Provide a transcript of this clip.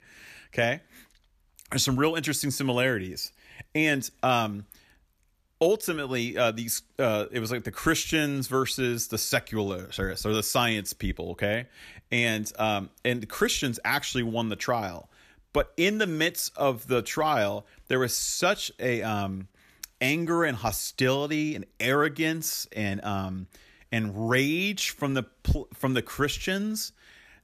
okay there's some real interesting similarities and um Ultimately, uh, these uh, it was like the Christians versus the secularists so or the science people, okay, and um, and the Christians actually won the trial, but in the midst of the trial, there was such a um, anger and hostility and arrogance and um, and rage from the from the Christians.